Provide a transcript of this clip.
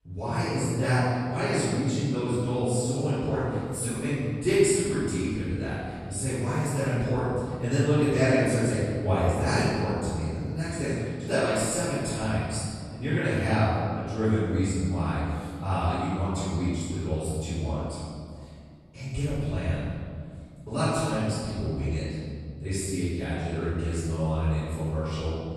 why is that why is reaching those goals so important and so, and dig super deep into that and say why is that important and then look at that answer and say why is that important to me and then the next answer do that like seven times and you're going to have a driven reason why uh, you want to reach the goals that you want and get a plan a lot of times people wing it they see a gadget or a gizmo on an infomercial,